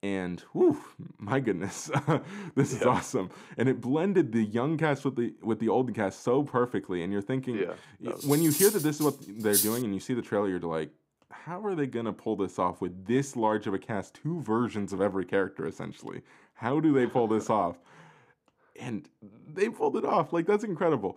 and whew, my goodness this yeah. is awesome and it blended the young cast with the with the old cast so perfectly and you're thinking yeah, you, when cool. you hear that this is what they're doing and you see the trailer you're like how are they going to pull this off with this large of a cast two versions of every character essentially how do they pull this off and they pulled it off like that's incredible